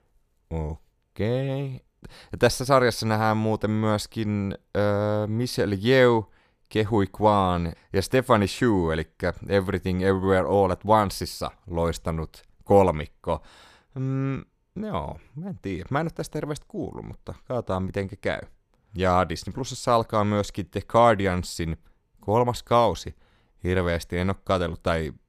Okei. Okay. tässä sarjassa nähdään muuten myöskin äh, Michelle Yeoh, Kehui Kwan ja Stephanie Shu, eli Everything Everywhere All At Onceissa loistanut kolmikko. Joo, mm, no, mä en tiedä. Mä en ole tästä terveestä kuullut, mutta katsotaan, miten käy. Ja Disney Plusissa alkaa myöskin The Guardiansin kolmas kausi. Hirveästi en ole katsellut, tai